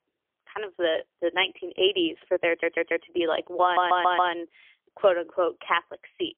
kind of the, the 1980s for there to be like one quote unquote catholic